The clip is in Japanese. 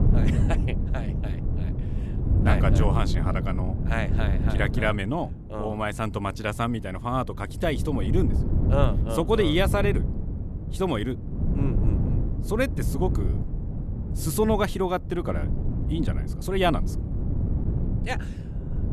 はいはいはいはいキラキラ目の大前さんと町田さんみたいなファンアートを描いたい人もいるんですそいで癒さいる人もいるそれってすごく裾野が広がいてるからいいんじゃないですかそれ嫌なんですかいいいい